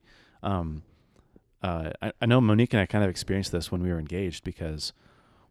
Um, uh, I, I know Monique and I kind of experienced this when we were engaged because